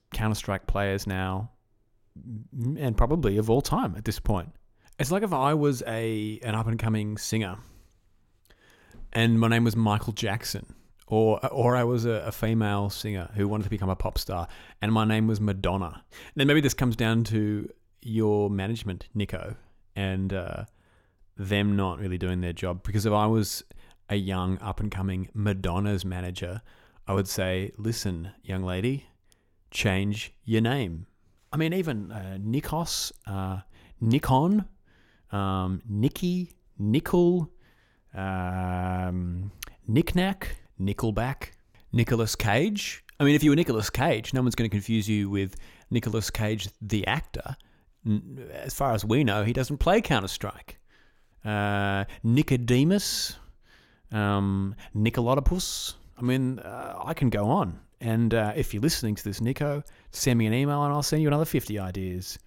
Counter Strike players now, and probably of all time at this point. It's like if I was a an up and coming singer, and my name was Michael Jackson. Or, or, I was a, a female singer who wanted to become a pop star, and my name was Madonna. And then maybe this comes down to your management, Nico, and uh, them not really doing their job. Because if I was a young, up and coming Madonna's manager, I would say, Listen, young lady, change your name. I mean, even uh, Nikos, uh, Nikon, um, Nikki, Nickel, um, Nicknack. Nickelback, Nicolas Cage. I mean, if you were Nicolas Cage, no one's going to confuse you with Nicolas Cage, the actor. N- as far as we know, he doesn't play Counter Strike. Uh, Nicodemus, um, Nicolotopus. I mean, uh, I can go on. And uh, if you're listening to this, Nico, send me an email and I'll send you another 50 ideas.